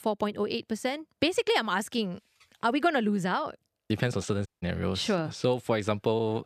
4.08% basically i'm asking are we gonna lose out depends on certain scenarios sure so for example